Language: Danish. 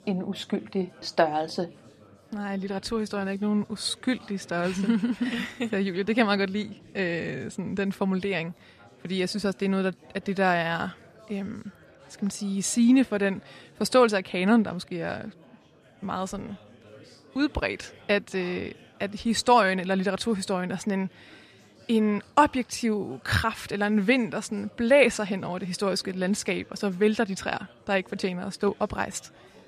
en uskyldig størrelse. Nej, litteraturhistorien er ikke nogen uskyldig størrelse. ja, Julie, Det kan man godt lide øh, sådan den formulering, fordi jeg synes også det er noget, at det der er øh skal man sige, sine for den forståelse af kanonen, der måske er meget sådan udbredt, at, at historien eller litteraturhistorien er sådan en, en, objektiv kraft eller en vind, der sådan blæser hen over det historiske landskab, og så vælter de træer, der ikke fortjener at stå oprejst.